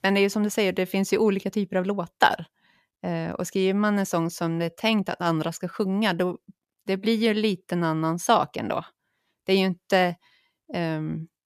men det är ju som du säger, det finns ju olika typer av låtar. Och skriver man en sång som det är tänkt att andra ska sjunga, då det blir ju lite en liten annan sak ändå. Det är ju inte